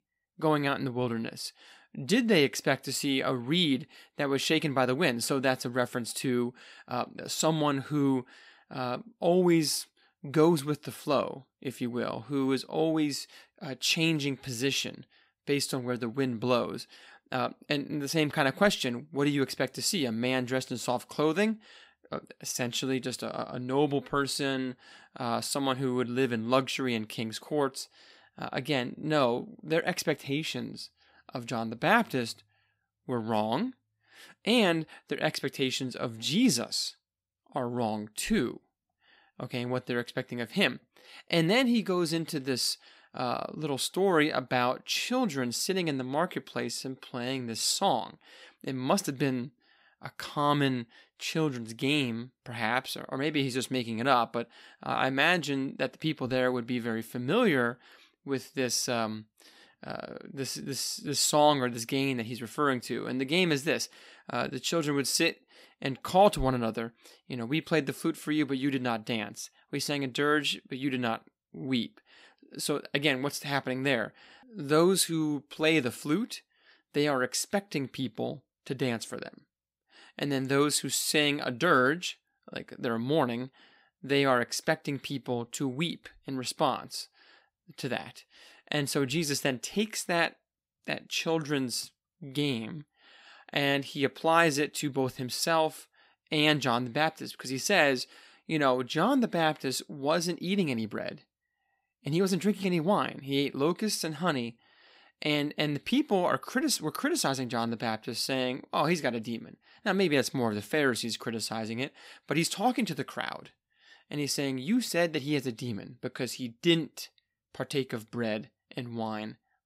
going out in the wilderness? Did they expect to see a reed that was shaken by the wind? So that's a reference to uh, someone who uh, always goes with the flow, if you will, who is always a changing position based on where the wind blows. Uh, and the same kind of question what do you expect to see a man dressed in soft clothing essentially just a, a noble person uh, someone who would live in luxury in king's courts uh, again no their expectations of john the baptist were wrong and their expectations of jesus are wrong too okay and what they're expecting of him and then he goes into this a uh, little story about children sitting in the marketplace and playing this song. It must have been a common children's game, perhaps, or, or maybe he's just making it up. But uh, I imagine that the people there would be very familiar with this, um, uh, this this this song or this game that he's referring to. And the game is this: uh, the children would sit and call to one another. You know, we played the flute for you, but you did not dance. We sang a dirge, but you did not weep. So again, what's happening there? Those who play the flute, they are expecting people to dance for them. And then those who sing a dirge, like they're mourning, they are expecting people to weep in response to that. And so Jesus then takes that that children's game and he applies it to both himself and John the Baptist, because he says, you know, John the Baptist wasn't eating any bread and he wasn't drinking any wine he ate locusts and honey and and the people are criti- were criticizing john the baptist saying oh he's got a demon now maybe that's more of the pharisees criticizing it but he's talking to the crowd and he's saying you said that he has a demon because he didn't partake of bread and wine